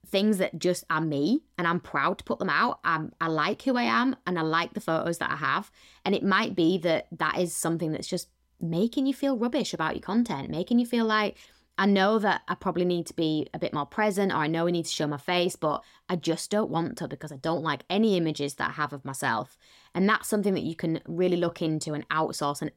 things that just are me and I'm proud to put them out. I'm, I like who I am and I like the photos that I have. And it might be that that is something that's just, Making you feel rubbish about your content, making you feel like I know that I probably need to be a bit more present or I know I need to show my face, but I just don't want to because I don't like any images that I have of myself. And that's something that you can really look into and outsource and